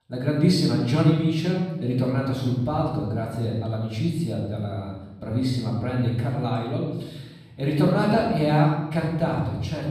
La grandissima Johnny Mitchell è ritornata sul palco grazie all'amicizia della bravissima Brandy Carlyle. È ritornata e ha cantato.